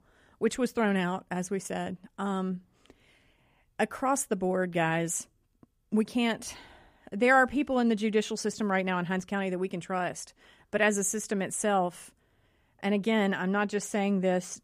which was thrown out, as we said. Um, across the board, guys, we can't. There are people in the judicial system right now in Hinds County that we can trust, but as a system itself. And again, I'm not just saying this